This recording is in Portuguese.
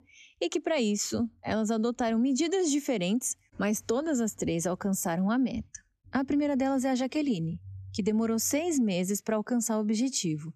e que, para isso, elas adotaram medidas diferentes, mas todas as três alcançaram a meta. A primeira delas é a Jaqueline, que demorou seis meses para alcançar o objetivo.